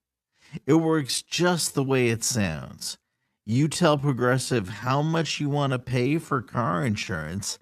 It works just the way it sounds. You tell Progressive how much you want to pay for car insurance,